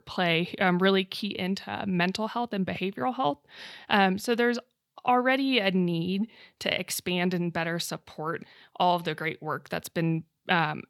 play, um, really key into mental health and behavioral health. Um, so there's already a need to expand and better support all of the great work that's been um,